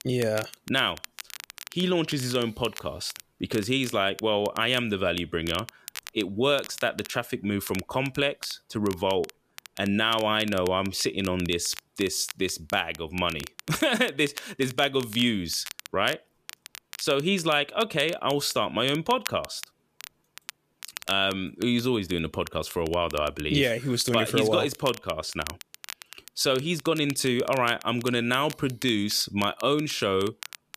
Yeah. Now he launches his own podcast because he's like, well, I am the value bringer. It works that the traffic moved from Complex to Revolt, and now I know I'm sitting on this this this bag of money, this this bag of views, right? So he's like, okay, I'll start my own podcast. Um, he's always doing the podcast for a while, though I believe. Yeah, he was doing. He's a while. got his podcast now. So he's gone into all right I'm going to now produce my own show